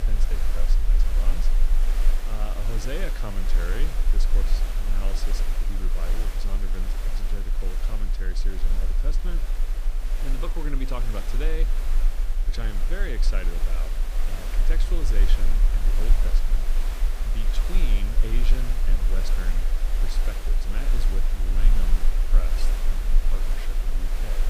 Penn State Press and Eisenbron's, uh, a Hosea Commentary, Discourse Analysis of the Hebrew Bible with Zondervan's Exegetical Commentary series on the Old Testament, and the book we're going to be talking about today, which I am very excited about uh, Contextualization and the Old Testament Between Asian and Western Perspectives. And that is with Langham Press, Langham Partnership in the UK. Uh,